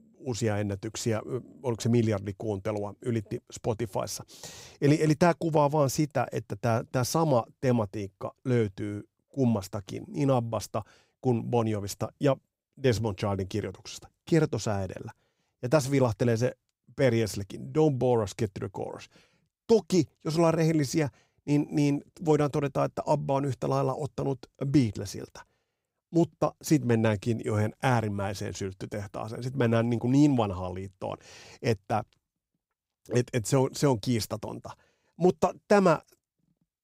Uusia ennätyksiä, oliko se miljardikuuntelua, ylitti Spotifyssa. Eli, eli tämä kuvaa vaan sitä, että tämä, tämä sama tematiikka löytyy kummastakin, niin Abbasta kuin Bonjovista ja Desmond Childin kirjoituksesta. Kerto Ja tässä vilahtelee se perjälsillekin. Don't bore us, get to the course. Toki, jos ollaan rehellisiä, niin, niin voidaan todeta, että Abba on yhtä lailla ottanut Beatlesilta mutta sitten mennäänkin johon äärimmäiseen sylttytehtaaseen. Sitten mennään niin, kuin niin vanhaan liittoon, että et, et se, on, se, on, kiistatonta. Mutta tämä